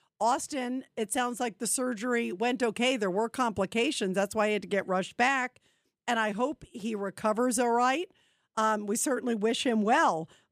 Austin. It sounds like the surgery went okay. There were complications. That's why he had to get rushed back. And I hope he recovers all right. Um, we certainly wish him well.